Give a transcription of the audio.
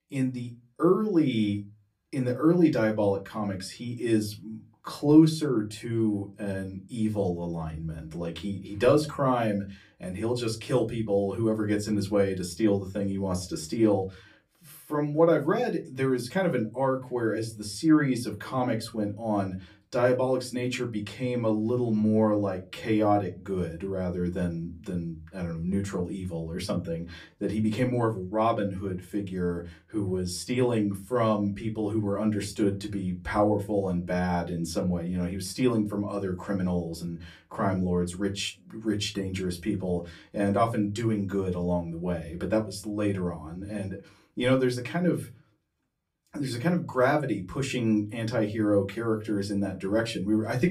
in the early in the early diabolic comics, he is closer to an evil alignment. Like he he does crime and he'll just kill people, whoever gets in his way to steal the thing he wants to steal. From what I've read, there is kind of an arc where as the series of comics went on, diabolics nature became a little more like chaotic good rather than than i don't know neutral evil or something that he became more of a robin hood figure who was stealing from people who were understood to be powerful and bad in some way you know he was stealing from other criminals and crime lords rich rich dangerous people and often doing good along the way but that was later on and you know there's a kind of there's a kind of gravity pushing anti-hero characters in that direction. We were, I